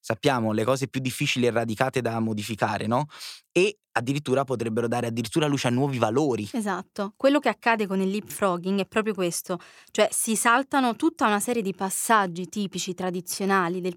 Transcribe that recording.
sappiamo le cose più difficili e radicate da modificare, no? E addirittura potrebbero dare addirittura luce a nuovi valori. Esatto. Quello che accade con il leapfrogging è proprio questo: cioè si saltano tutta una serie di passaggi tipici tradizionali del